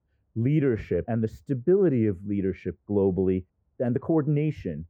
Leadership and the stability of leadership globally, and the coordination